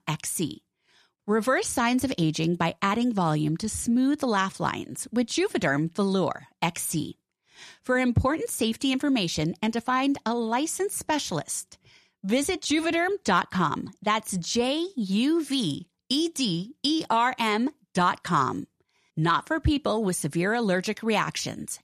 xc reverse signs of aging by adding volume to smooth laugh lines with juvederm velour xc for important safety information and to find a licensed specialist visit juvederm.com that's j-u-v-e-d-e-r-m dot com not for people with severe allergic reactions,